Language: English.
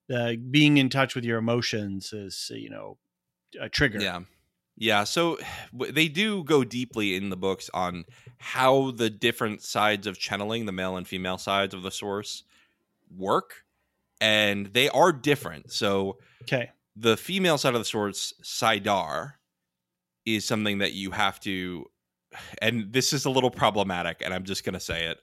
Uh, being in touch with your emotions is uh, you know a trigger yeah yeah so w- they do go deeply in the books on how the different sides of channeling the male and female sides of the source work and they are different so okay the female side of the source sidar is something that you have to and this is a little problematic and i'm just going to say it